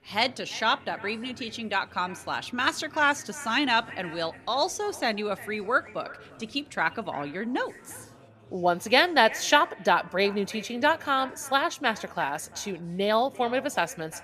Head to shop.bravenewteaching.com slash masterclass to sign up, and we'll also send you a free workbook to keep track of all your notes. Once again, that's shop.bravenewteaching.com slash masterclass to nail formative assessments